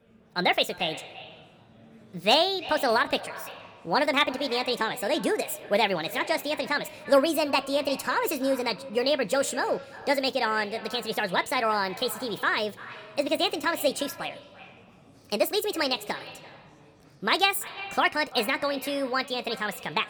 on their Facebook page, they posted a lot of pictures. One of them happened to be DeAnthony Thomas. So they do this with everyone. It's not just DeAnthony Thomas. The reason that DeAnthony Thomas is news and that your neighbor Joe Schmo doesn't make it on the Kansas City Stars website or on KCTV5 is because DeAnthony Thomas is a Chiefs player. And this leads me to my next comment. My guess Clark Hunt is not going to want DeAnthony Thomas to come